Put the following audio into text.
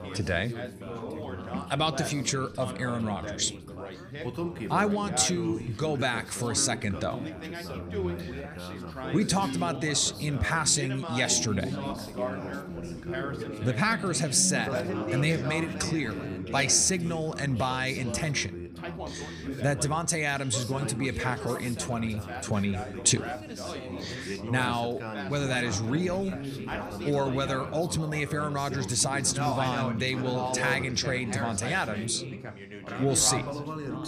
today, about the future of Aaron Rodgers. I want to go back for a second, though. We talked about this in passing yesterday. The Packers have said, and they have made it clear by signal and by intention. That Devontae Adams is going to be a Packer in 2022. Now, whether that is real or whether ultimately, if Aaron Rodgers decides to move on, they will tag and trade Devontae Adams, we'll see.